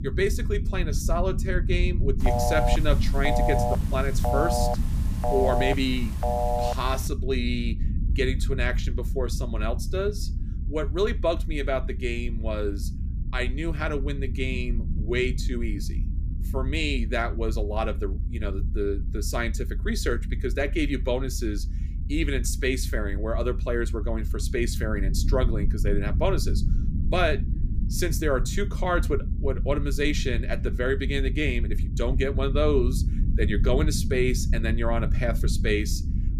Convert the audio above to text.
You're basically playing a solitaire game with the exception of trying to get to the planets first or maybe possibly getting to an action before someone else does. What really bugged me about the game was I knew how to win the game way too easy for me that was a lot of the you know the, the the scientific research because that gave you bonuses even in spacefaring where other players were going for spacefaring and struggling because they didn't have bonuses but since there are two cards with with optimization at the very beginning of the game and if you don't get one of those then you're going to space and then you're on a path for space